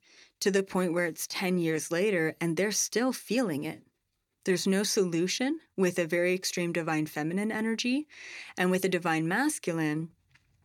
to the point where it's 10 years later and they're still feeling it. There's no solution with a very extreme divine feminine energy. And with a divine masculine,